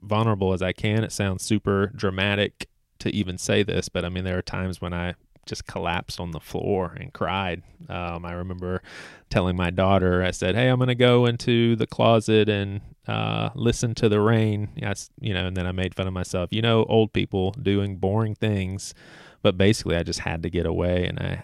vulnerable as I can. It sounds super dramatic to even say this, but I mean, there are times when I just collapsed on the floor and cried. Um, I remember telling my daughter, I said, "'Hey, I'm gonna go into the closet and uh, listen to the rain." I, you know, and then I made fun of myself. You know, old people doing boring things but basically i just had to get away and i,